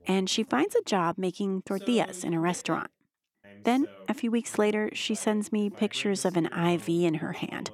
and she finds a job making tortillas in a restaurant. Then, a few weeks later, she sends me pictures of an IV in her hand.